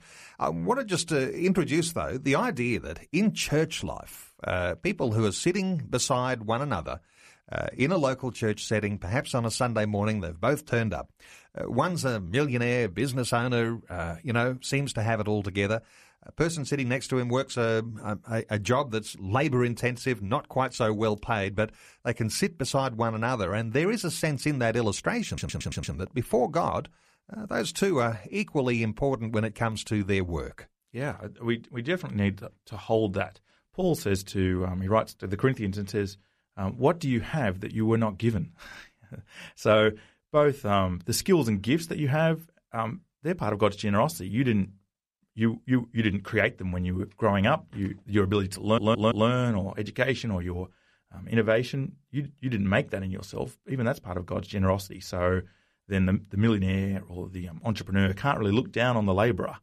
I want to just introduce, though, the idea that in church life, uh, people who are sitting beside one another uh, in a local church setting, perhaps on a Sunday morning, they've both turned up. Uh, one's a millionaire, business owner, uh, you know, seems to have it all together. A person sitting next to him works a a, a job that's labour intensive, not quite so well paid, but they can sit beside one another, and there is a sense in that illustration that before God, uh, those two are equally important when it comes to their work. Yeah, we we definitely need to hold that. Paul says to um, he writes to the Corinthians and says, um, "What do you have that you were not given?" so both um, the skills and gifts that you have, um, they're part of God's generosity. You didn't. You, you you didn't create them when you were growing up you, your ability to learn or education or your um, innovation you you didn't make that in yourself even that's part of god's generosity so then the, the millionaire or the entrepreneur can't really look down on the laborer